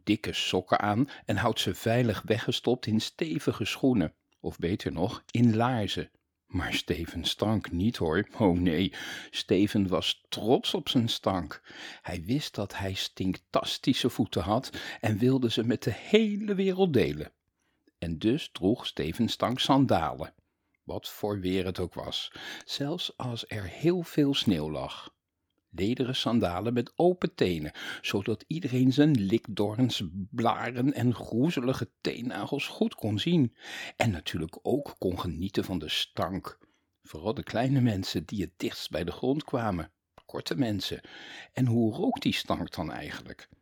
dikke sokken aan en houdt ze veilig weggestopt in stevige schoenen of beter nog in laarzen. Maar Steven stank niet hoor, oh nee. Steven was trots op zijn stank. Hij wist dat hij stinktastische voeten had en wilde ze met de hele wereld delen. En dus droeg Steven stank sandalen, wat voor weer het ook was, zelfs als er heel veel sneeuw lag. Ledere sandalen met open tenen, zodat iedereen zijn likdorns, blaren en groezelige teennagels goed kon zien. En natuurlijk ook kon genieten van de stank. Vooral de kleine mensen die het dichtst bij de grond kwamen. Korte mensen. En hoe rookt die stank dan eigenlijk?